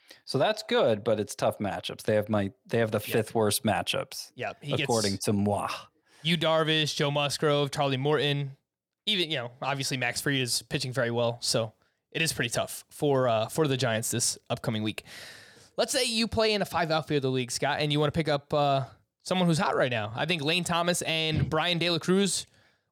So that's good, but it's tough matchups. They have my, they have the fifth yep. worst matchups. Yeah, according gets- to moi. You Darvish Joe Musgrove Charlie Morton even you know obviously Max free is pitching very well so it is pretty tough for uh, for the Giants this upcoming week let's say you play in a five outfield of the league Scott and you want to pick up uh, someone who's hot right now I think Lane Thomas and Brian De la Cruz